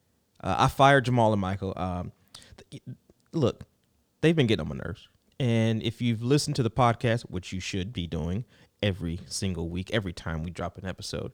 uh, i fired jamal and michael um look they've been getting on my nerves and if you've listened to the podcast which you should be doing Every single week, every time we drop an